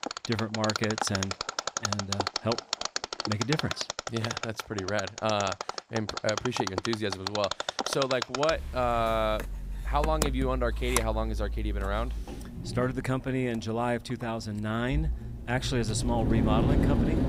different markets and and uh, help make a difference. Yeah, that's pretty rad. Uh, and I pr- appreciate your enthusiasm as well. So, like, what, uh, how long have you owned Arcadia? How long has Arcadia been around? Started the company in July of 2009, actually, as a small remodeling company.